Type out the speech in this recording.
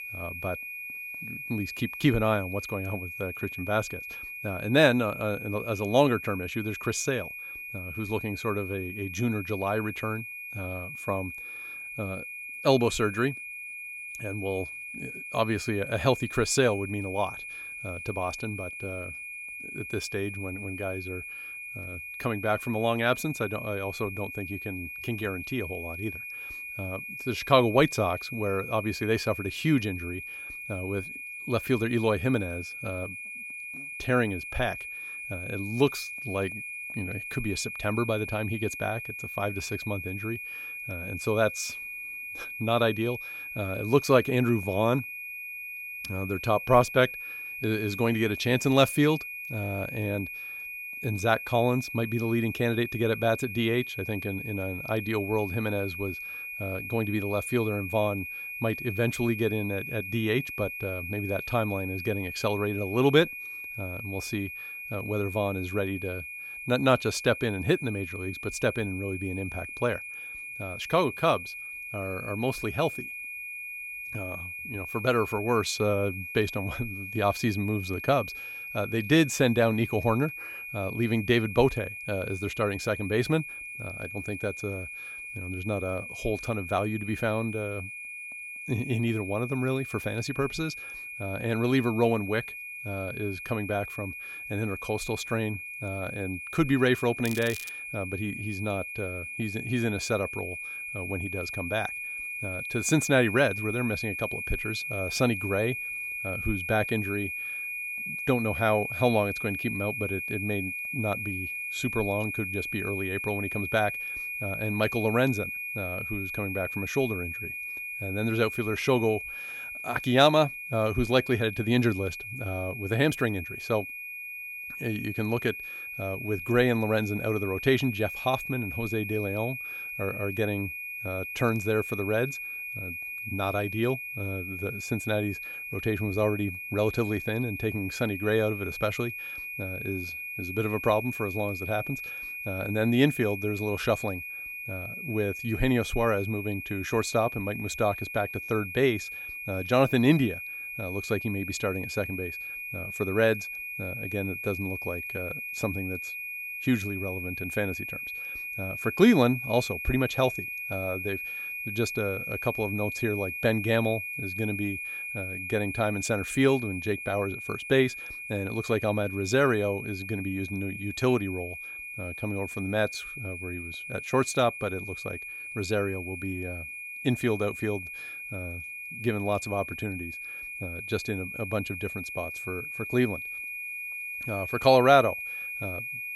but at least keep keep an eye on what's going on with uh, Christian Vazquez, uh, and then uh, uh, as a longer term issue, there's Chris Sale, uh, who's looking sort of a, a June or July return uh, from uh, elbow surgery, and will obviously a healthy chris sale would mean a lot uh, to boston but uh, at this stage when, when guys are uh, coming back from a long absence I, don't, I also don't think you can can guarantee a whole lot either uh, the chicago white sox where obviously they suffered a huge injury uh, with left fielder eloy jimenez uh, tearing his pack uh, it looks like you know it could be a september by the time he gets back it's a five to six month injury uh, and so that's not ideal. Uh, it looks like Andrew Vaughn, uh, their top prospect, is going to get a chance in left field. Uh, and, and Zach Collins might be the leading candidate to get at bats at DH. I think in, in an ideal world, Jimenez was uh, going to be the left fielder, and Vaughn might eventually get in at, at DH. But uh, maybe that timeline is getting accelerated a little bit. Uh, and we'll see uh, whether Vaughn is ready to not, not just step in and hit in the major leagues, but step in and really be an impact player. Uh, Chicago Cubs. Are are mostly healthy, uh, you know, for better or for worse. Uh, based on the offseason moves of the Cubs, uh, they did send down Nico Horner, uh, leaving David Bote uh, as their starting second baseman. Uh, I don't think that's a, you know, there's not a whole ton of value to be found uh, in either one of them really for fantasy purposes, uh, and reliever Rowan Wick. Uh, is coming back from an intercostal strain uh, and could be ready for opening day, uh, but he, he's not, uh, he's, in, he's in a setup role uh, when he does come back. Uh, to the Cincinnati Reds, where they're missing a couple of pitchers, uh, Sonny Gray, uh, whose back injury, don't know how, how long it's going to keep him out, but it, it may not be super long, could just be early April when he comes back. Uh, and Michael Lorenzen, uh, who's coming back from a shoulder injury. And then there's outfielder Shogo akiyama uh, who's likely headed to the injured list uh, with a hamstring injury so you can look at uh, with gray and lorenzen out of the rotation jeff hoffman and jose de leon are, are getting uh, turns there for the reds uh, not ideal uh, the cincinnati's rotation was already relatively thin and taking sunny gray out of it especially uh, is, is a bit of a problem for as long as it happens uh, and then the infield there's a little shuffling uh, with Eugenio Suarez moving to shortstop and Mike Moustak is back to third base. Uh, Jonathan India uh, looks like he may be starting at second base. Uh, for the Reds, uh, again, it doesn't look like uh, something that's hugely relevant in fantasy terms. Uh, for Cleveland, also pretty much healthy. Uh, they've just a, a couple of notes here, like Ben Gamel is going to be uh, getting time in center field when Jake Bauer is at first base. And it looks like Ahmed Rosario is going to be using a utility role. Uh, coming over from the mets uh, where he was at shortstop but it looks like rosario will be uh, infield-outfield uh, given lots of opportunities uh, just in a, a bunch of different spots for, for cleveland uh, for colorado uh,